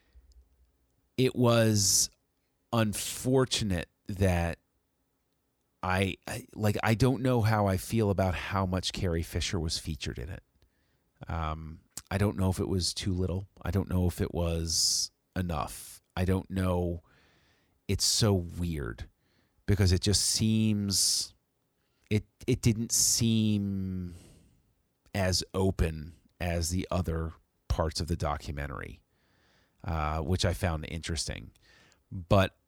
it was unfortunate that I, I like I don't know how I feel about how much Carrie Fisher was featured in it. Um, I don't know if it was too little. I don't know if it was enough i don't know it's so weird because it just seems it it didn't seem as open as the other parts of the documentary uh, which i found interesting but